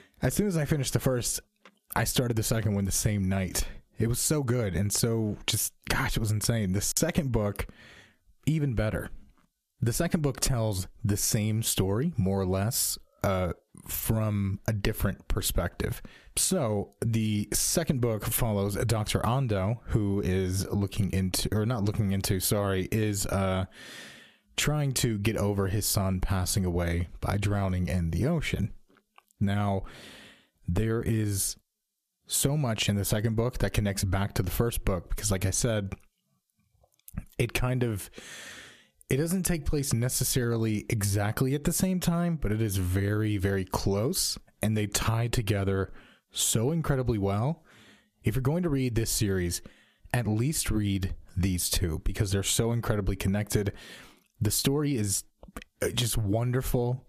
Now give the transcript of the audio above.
As soon as I finished the first, I started the second one the same night. It was so good and so just. Gosh, it was insane. The second book, even better. The second book tells the same story, more or less, uh, from a different perspective. So the second book follows Dr. Ando, who is looking into, or not looking into, sorry, is uh, trying to get over his son passing away by drowning in the ocean. Now, there is so much in the second book that connects back to the first book because like I said it kind of it doesn't take place necessarily exactly at the same time but it is very very close and they tie together so incredibly well if you're going to read this series at least read these two because they're so incredibly connected the story is just wonderful